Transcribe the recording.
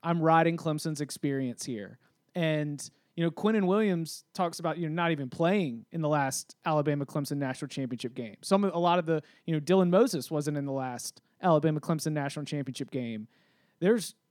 I'm riding Clemson's experience here, and you know Quinn and Williams talks about you know not even playing in the last Alabama Clemson national championship game some a lot of the you know Dylan Moses wasn't in the last Alabama Clemson national championship game there's